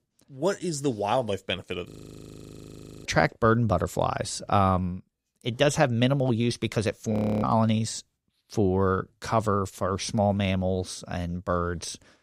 what is the wildlife benefit of this attract bird and butterflies. Um, it does have minimal use because it forms colonies for cover for small mammals and birds.